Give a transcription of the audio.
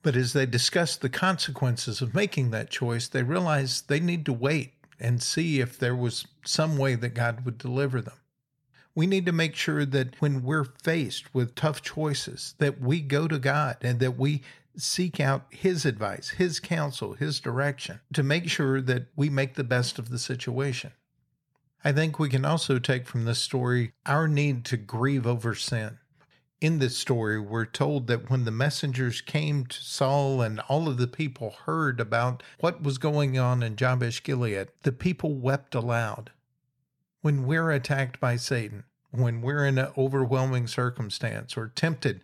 but as they discussed the consequences of making that choice they realized they need to wait and see if there was some way that god would deliver them we need to make sure that when we're faced with tough choices that we go to god and that we seek out his advice his counsel his direction to make sure that we make the best of the situation I think we can also take from this story our need to grieve over sin. In this story, we're told that when the messengers came to Saul and all of the people heard about what was going on in Jabesh Gilead, the people wept aloud. When we're attacked by Satan, when we're in an overwhelming circumstance or tempted